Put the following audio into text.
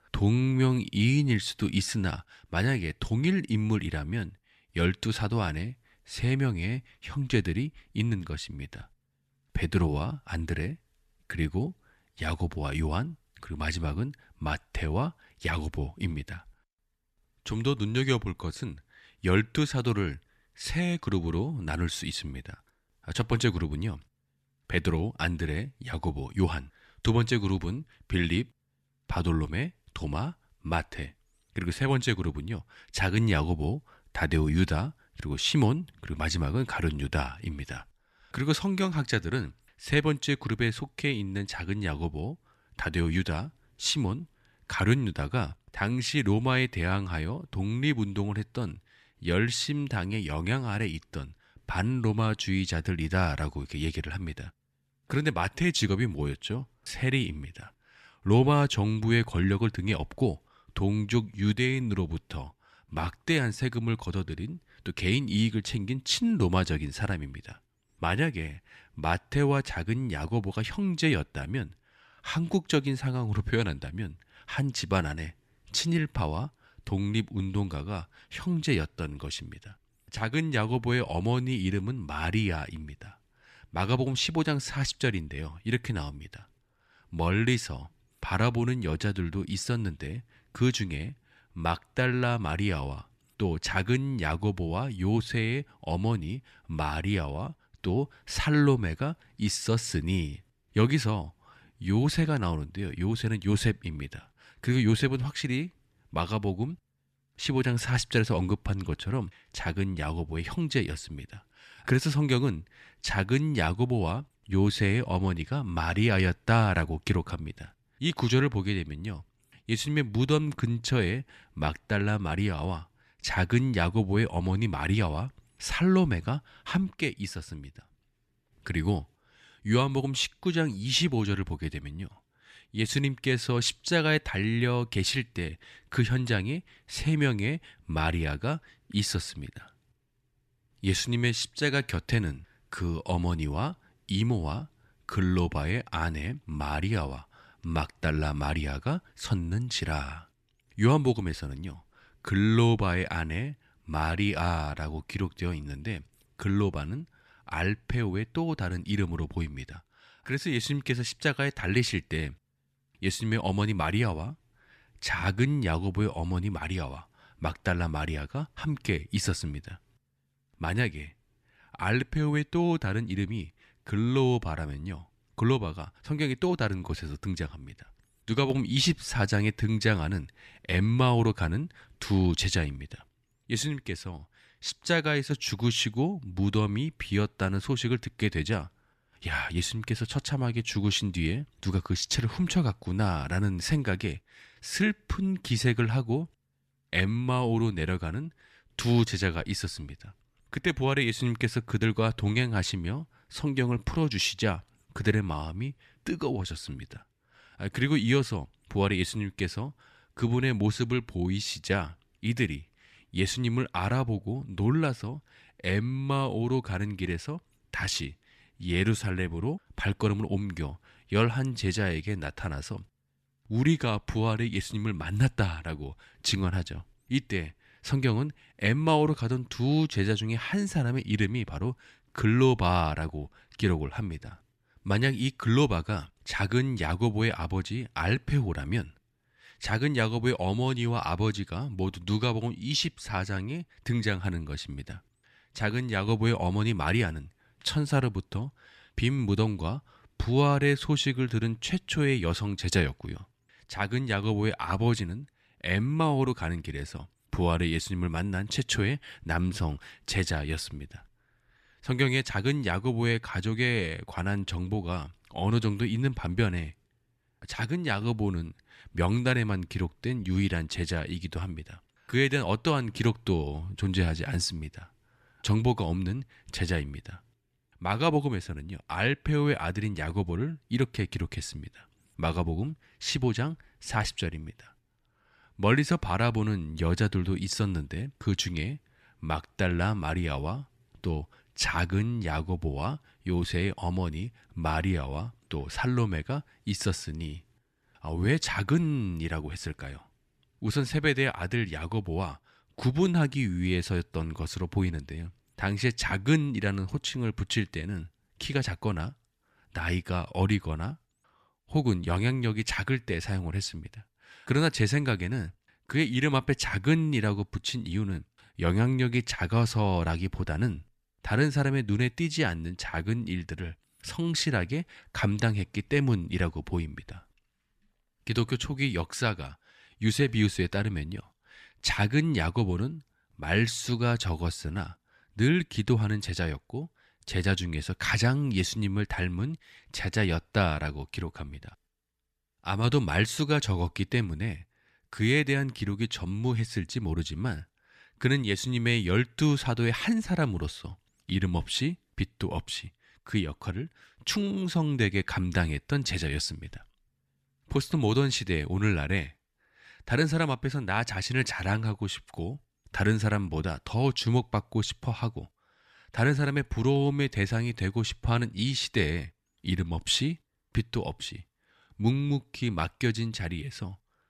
동명이인일 수도 있으나 만약에 동일인물이라면 열두 사도 안에 세 명의 형제들이 있는 것입니다. 베드로와 안드레, 그리고 야고보와 요한, 그리고 마지막은 마태와 야고보입니다. 좀더 눈여겨볼 것은 (12사도를) (3그룹으로) 나눌 수 있습니다 첫 번째 그룹은요 베드로 안드레 야고보 요한 두 번째 그룹은 빌립 바돌로메 도마 마테 그리고 세 번째 그룹은요 작은 야고보 다데오 유다 그리고 시몬 그리고 마지막은 가룬 유다입니다 그리고 성경학자들은 세 번째 그룹에 속해 있는 작은 야고보 다데오 유다 시몬 가룬 유다가 당시 로마에 대항하여 독립운동을 했던 열심당의 영향 아래 있던 반로마주의자들이다라고 얘기를 합니다. 그런데 마태의 직업이 뭐였죠? 세리입니다. 로마 정부의 권력을 등에 업고 동족 유대인으로부터 막대한 세금을 거둬들인 또 개인 이익을 챙긴 친로마적인 사람입니다. 만약에 마태와 작은 야고보가 형제였다면 한국적인 상황으로 표현한다면 한 집안 안에 친일파와 독립운동가가 형제였던 것입니다. 작은 야고보의 어머니 이름은 마리아입니다. 마가복음 15장 40절인데요. 이렇게 나옵니다. 멀리서 바라보는 여자들도 있었는데 그 중에 막달라 마리아와 또 작은 야고보와 요새의 어머니 마리아와 또 살로메가 있었으니 여기서 요새가 나오는데요. 요새는 요셉입니다. 그리고 요셉은 확실히 마가복음 15장 40절에서 언급한 것처럼 작은 야고보의 형제였습니다. 그래서 성경은 작은 야고보와 요새의 어머니가 마리아였다라고 기록합니다. 이 구절을 보게 되면요. 예수님의 무덤 근처에 막달라 마리아와 작은 야고보의 어머니 마리아와 살로메가 함께 있었습니다. 그리고 요한복음 19장 25절을 보게 되면요. 예수님께서 십자가에 달려 계실 때그 현장에 세 명의 마리아가 있었습니다. 예수님의 십자가 곁에는 그 어머니와 이모와 글로바의 아내 마리아와 막달라 마리아가 섰는지라. 요한복음에서는요, 글로바의 아내 마리아라고 기록되어 있는데 글로바는 알페오의 또 다른 이름으로 보입니다. 그래서 예수님께서 십자가에 달리실 때 예수님의 어머니 마리아와 작은 야구보의 어머니 마리아와 막달라 마리아가 함께 있었습니다. 만약에 알페오의 또 다른 이름이 글로바라면요. 글로바가 성경의 또 다른 곳에서 등장합니다. 누가 보면 24장에 등장하는 엠마오로 가는 두 제자입니다. 예수님께서 십자가에서 죽으시고 무덤이 비었다는 소식을 듣게 되자 야, 예수님께서 처참하게 죽으신 뒤에 누가 그 시체를 훔쳐갔구나 라는 생각에 슬픈 기색을 하고 엠마오로 내려가는 두 제자가 있었습니다. 그때 보활의 예수님께서 그들과 동행하시며 성경을 풀어주시자 그들의 마음이 뜨거워졌습니다. 그리고 이어서 보활의 예수님께서 그분의 모습을 보이시자 이들이 예수님을 알아보고 놀라서 엠마오로 가는 길에서 다시 예루살렘으로 발걸음을 옮겨 열한 제자에게 나타나서 우리가 부활의 예수님을 만났다라고 증언하죠. 이때 성경은 엠마오로 가던 두 제자 중에 한 사람의 이름이 바로 글로바라고 기록을 합니다. 만약 이 글로바가 작은 야고보의 아버지 알페오라면 작은 야고보의 어머니와 아버지가 모두 누가복음 24장에 등장하는 것입니다. 작은 야고보의 어머니 마리아는 천사로부터 빈무덤과 부활의 소식을 들은 최초의 여성 제자였고요. 작은 야거보의 아버지는 엠마오로 가는 길에서 부활의 예수님을 만난 최초의 남성 제자였습니다. 성경에 작은 야거보의 가족에 관한 정보가 어느 정도 있는 반면에 작은 야거보는 명단에만 기록된 유일한 제자이기도 합니다. 그에 대한 어떠한 기록도 존재하지 않습니다. 정보가 없는 제자입니다. 마가복음에서는요 알페오의 아들인 야고보를 이렇게 기록했습니다. 마가복음 15장 40절입니다. 멀리서 바라보는 여자들도 있었는데 그 중에 막달라 마리아와 또 작은 야고보와 요새의 어머니 마리아와 또 살로메가 있었으니 아왜 작은이라고 했을까요? 우선 세베대의 아들 야고보와 구분하기 위해서였던 것으로 보이는데요. 당시에 작은이라는 호칭을 붙일 때는 키가 작거나 나이가 어리거나 혹은 영향력이 작을 때 사용을 했습니다. 그러나 제 생각에는 그의 이름 앞에 작은이라고 붙인 이유는 영향력이 작아서라기보다는 다른 사람의 눈에 띄지 않는 작은 일들을 성실하게 감당했기 때문이라고 보입니다. 기독교 초기 역사가 유세비우스에 따르면 작은 야구보는 말수가 적었으나 늘 기도하는 제자였고, 제자 중에서 가장 예수님을 닮은 제자였다라고 기록합니다. 아마도 말수가 적었기 때문에 그에 대한 기록이 전무했을지 모르지만, 그는 예수님의 열두 사도의 한 사람으로서 이름 없이, 빚도 없이 그 역할을 충성되게 감당했던 제자였습니다. 포스트 모던 시대의 오늘날에 다른 사람 앞에서 나 자신을 자랑하고 싶고, 다른 사람보다 더 주목받고 싶어 하고 다른 사람의 부러움의 대상이 되고 싶어 하는 이 시대에 이름 없이 빛도 없이 묵묵히 맡겨진 자리에서